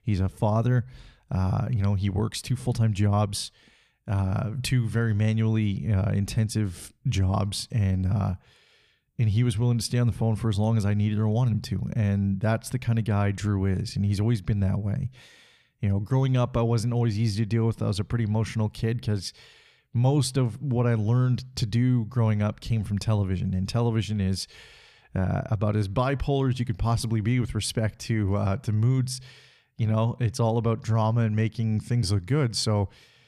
he's a father. Uh, you know, he works two full time jobs. Uh, two very manually uh, intensive jobs, and uh, and he was willing to stay on the phone for as long as I needed or wanted him to. And that's the kind of guy Drew is, and he's always been that way. You know, growing up, I wasn't always easy to deal with. I was a pretty emotional kid because most of what I learned to do growing up came from television, and television is uh, about as bipolar as you could possibly be with respect to uh, to moods. You know, it's all about drama and making things look good. So.